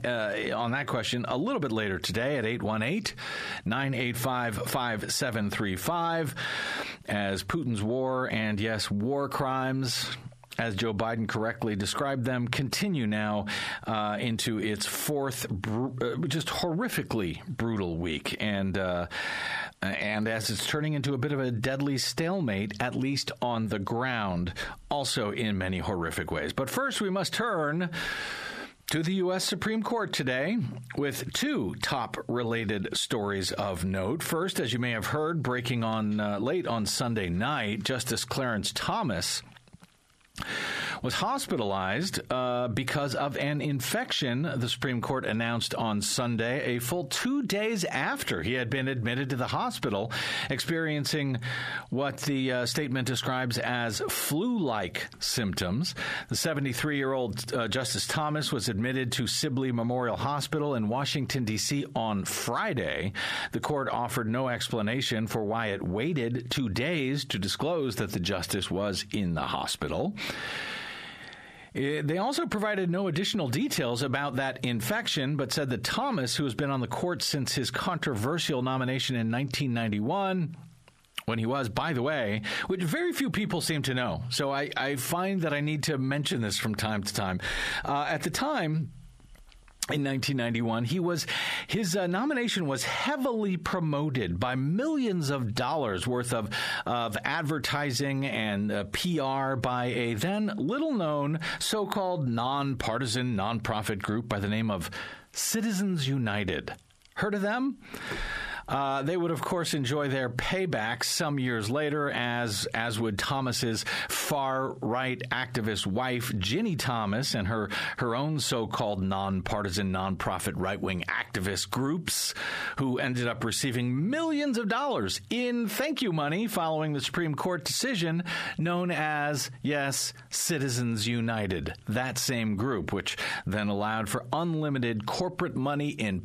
uh, on that question a little bit later today at 818-985-5735. As Putin's war and yes, war crimes, as Joe Biden correctly described them, continue now uh, into its fourth, br- uh, just horrifically brutal week, and uh, and as it's turning into a bit of a deadly stalemate, at least on the ground, also in many horrific ways. But first, we must turn to the U.S. Supreme Court today. With two top related stories of note. First, as you may have heard, breaking on uh, late on Sunday night, Justice Clarence Thomas was hospitalized uh, because of an infection the Supreme Court announced on Sunday, a full two days after he had been admitted to the hospital, experiencing. What the uh, statement describes as flu like symptoms. The 73 year old uh, Justice Thomas was admitted to Sibley Memorial Hospital in Washington, D.C. on Friday. The court offered no explanation for why it waited two days to disclose that the justice was in the hospital. It, they also provided no additional details about that infection, but said that Thomas, who has been on the court since his controversial nomination in 1991, when he was, by the way, which very few people seem to know. So I, I find that I need to mention this from time to time. Uh, at the time, in 1991, he was, his uh, nomination was heavily promoted by millions of dollars worth of, of advertising and uh, PR by a then little known so called nonpartisan nonprofit group by the name of Citizens United. Heard of them? Uh, they would, of course, enjoy their payback some years later, as as would Thomas's far right activist wife, Ginny Thomas, and her her own so called nonpartisan nonprofit right wing activist groups, who ended up receiving millions of dollars in thank you money following the Supreme Court decision known as Yes Citizens United. That same group, which then allowed for unlimited corporate money in